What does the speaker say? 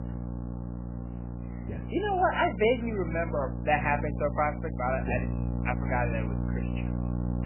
Yes. You know what? I vaguely remember that happening to a prospect, but I, yes. I did I forgot that it was Chris Jones